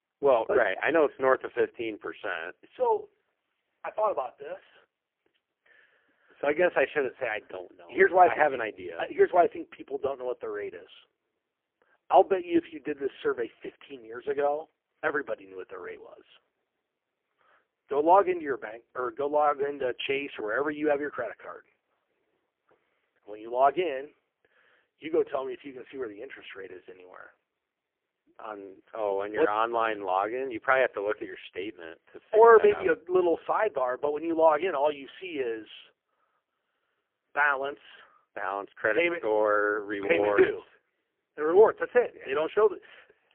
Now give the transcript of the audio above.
well like, right i know it's north of 15% so i thought about this so i guess i shouldn't say i don't know here's why i, I think have pe- an idea here's why i think people don't know what the rate is I'll bet you if you did this survey 15 years ago, everybody knew what their rate was. Go log into your bank or go log into Chase or wherever you have your credit card. When you log in, you go tell me if you can see where the interest rate is anywhere. On oh, on your What's, online login, you probably have to look at your statement to. figure Or that maybe out. a little sidebar, but when you log in, all you see is balance, balance, credit payment, score, rewards. And rewards. That's it. Yeah. They don't show